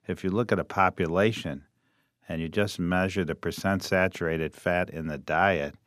if you look at a population and you just measure the percent saturated fat in the diet